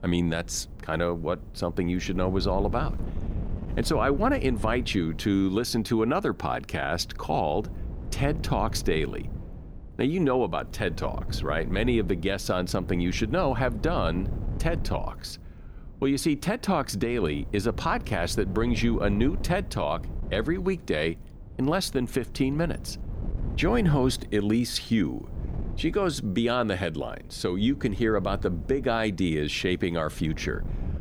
I mean, that's kind of what Something You Should Know is all about. And so I want to invite you to listen to another podcast called TED Talks Daily. Now, you know about TED Talks, right? Many of the guests on Something You Should Know have done TED Talks. Well, you see, TED Talks Daily is a podcast that brings you a new TED Talk every weekday in less than 15 minutes. Join host Elise Hugh. She goes beyond the headlines so you can hear about the big ideas shaping our future.